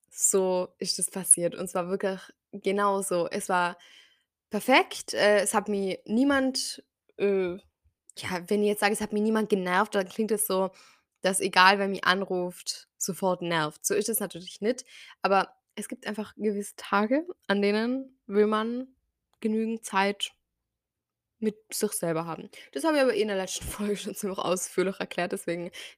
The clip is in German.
so ist das passiert und zwar wirklich genau so es war perfekt es hat mich niemand äh, ja wenn ich jetzt sage es hat mich niemand genervt dann klingt es das so dass egal wer mich anruft sofort nervt so ist es natürlich nicht aber es gibt einfach gewisse Tage an denen will man genügend Zeit mit sich selber haben. Das habe ich aber in der letzten Folge schon sehr ausführlich erklärt, deswegen